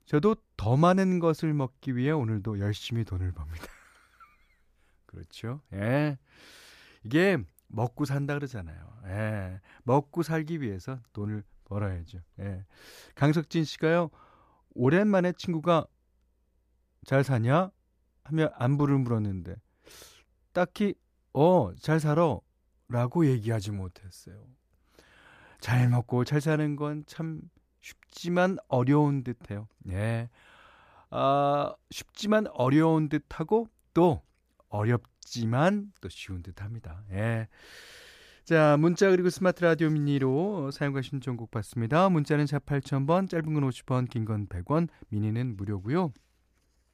저도 더 많은 것을 먹기 위해 오늘도 열심히 돈을 법니다. 그렇죠. 예. 이게 먹고 산다 그러잖아요. 예. 먹고 살기 위해서 돈을 벌어야죠. 예. 강석진 씨가요, 오랜만에 친구가 잘 사냐? 하면 안부를 물었는데, 딱히, 어, 잘 살아. 라고 얘기하지 못했어요. 잘 먹고 잘 사는 건참 쉽지만 어려운 듯해요. 예, 네. 아, 쉽지만 어려운 듯하고 또 어렵지만 또 쉬운 듯합니다. 예. 네. 자, 문자 그리고 스마트 라디오 미니로 사용하신 종국 받습니다. 문자는 4 8 0 0 0번 짧은 건 50원, 긴건 100원, 미니는 무료고요.